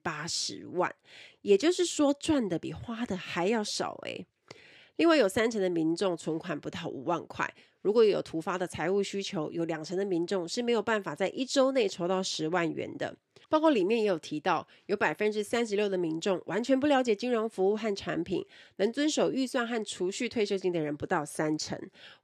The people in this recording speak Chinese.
八十万，也就是说赚的比花的还要少、欸。诶，另外有三成的民众存款不到五万块。如果有突发的财务需求，有两成的民众是没有办法在一周内筹到十万元的。包括里面也有提到，有百分之三十六的民众完全不了解金融服务和产品，能遵守预算和储蓄退休金的人不到三成